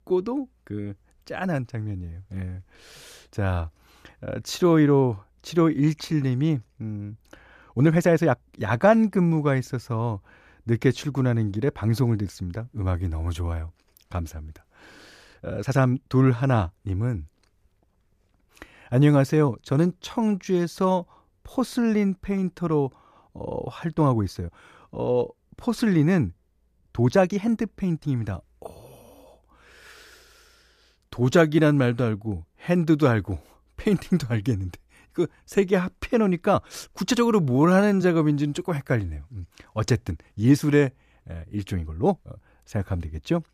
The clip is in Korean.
그 짠한 장면이에요. 예. 자, 어, 7515, 7517님이, 음 오늘 회사에서 야간 근무가 있어서 늦게 출근하는 길에 방송을 듣습니다. 음악이 너무 좋아요. 감사합니다. 사삼 둘 하나님은 안녕하세요. 저는 청주에서 포슬린 페인터로 어, 활동하고 있어요. 어 포슬리는 도자기 핸드페인팅입니다. 오 도자기란 말도 알고 핸드도 알고. 페인팅도 알겠는데. 이거 그 세개 합해 놓으니까 구체적으로 뭘 하는 작업인지는 조금 헷갈리네요. 어쨌든 예술의 일종인 걸로 생각하면 되겠죠.